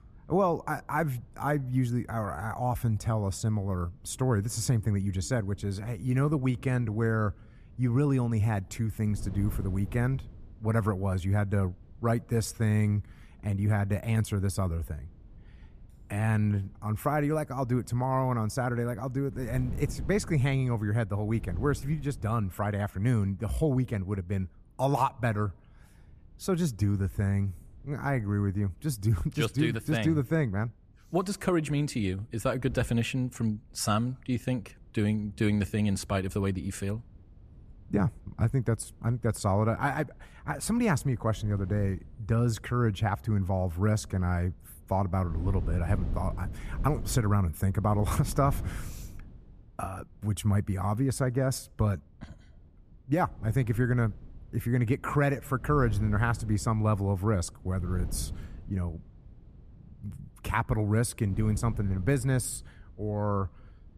well, I, I've, I usually, or I often tell a similar story. This is the same thing that you just said, which is, hey, you know, the weekend where you really only had two things to do for the weekend, whatever it was, you had to write this thing and you had to answer this other thing. And on Friday, you're like, I'll do it tomorrow. And on Saturday, like, I'll do it. And it's basically hanging over your head the whole weekend. Whereas if you would just done Friday afternoon, the whole weekend would have been a lot better. So just do the thing. I agree with you. Just do just, just do, do the just thing. do the thing, man. What does courage mean to you? Is that a good definition from Sam, do you think? Doing doing the thing in spite of the way that you feel? Yeah, I think that's I think that's solid. I I, I somebody asked me a question the other day, does courage have to involve risk and I thought about it a little bit. I haven't thought I, I don't sit around and think about a lot of stuff. Uh, which might be obvious, I guess, but yeah, I think if you're going to if you're going to get credit for courage, then there has to be some level of risk, whether it's, you know, capital risk in doing something in a business or